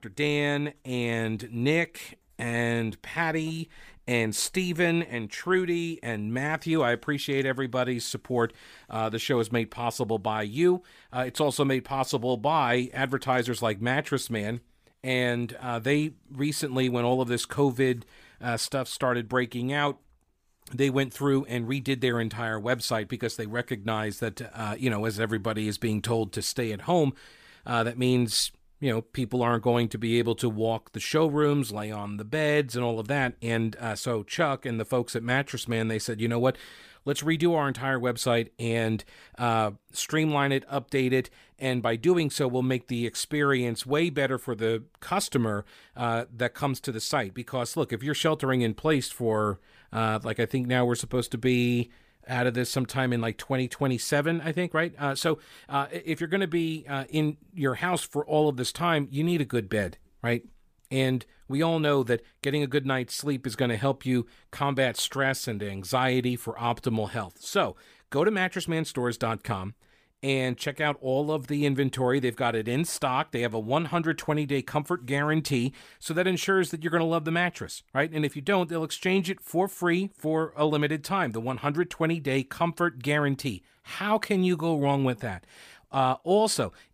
Dan and Nick and Patty and Stephen and Trudy and Matthew, I appreciate everybody's support. Uh, the show is made possible by you. Uh, it's also made possible by advertisers like Mattress Man, and uh, they recently, when all of this COVID uh, stuff started breaking out, they went through and redid their entire website because they recognized that uh, you know, as everybody is being told to stay at home, uh, that means. You know, people aren't going to be able to walk the showrooms, lay on the beds, and all of that. And uh, so, Chuck and the folks at Mattress Man they said, "You know what? Let's redo our entire website and uh, streamline it, update it, and by doing so, we'll make the experience way better for the customer uh, that comes to the site." Because, look, if you're sheltering in place for, uh, like, I think now we're supposed to be. Out of this sometime in like 2027, I think, right? Uh, so uh, if you're going to be uh, in your house for all of this time, you need a good bed, right? And we all know that getting a good night's sleep is going to help you combat stress and anxiety for optimal health. So go to mattressmanstores.com. And check out all of the inventory. They've got it in stock. They have a 120 day comfort guarantee. So that ensures that you're going to love the mattress, right? And if you don't, they'll exchange it for free for a limited time the 120 day comfort guarantee. How can you go wrong with that? Uh, also,